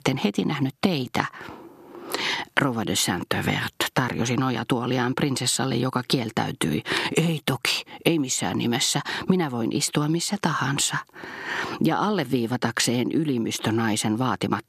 heti nähnyt teitä. Rova de tarjosi noja tuoliaan prinsessalle, joka kieltäytyi. Ei toki, ei missään nimessä, minä voin istua missä tahansa ja alleviivatakseen ylimystönaisen